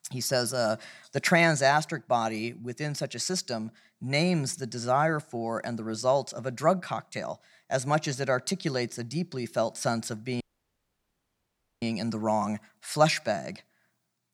He says, uh, the trans body within such a system names the desire for and the results of a drug cocktail as much as it articulates a deeply felt sense of being in the wrong flesh bag.